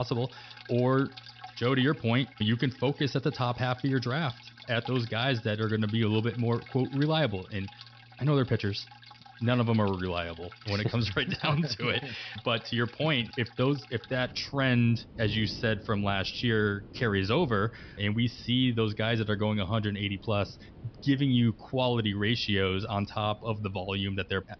or joe to your point you can focus at the top half of your draft at those guys that are going to be a little bit more quote reliable and i know they're pitchers none of them are reliable when it comes right down to it but to your point if those if that trend as you said from last year carries over and we see those guys that are going 180 plus giving you quality ratios on top of the volume that they're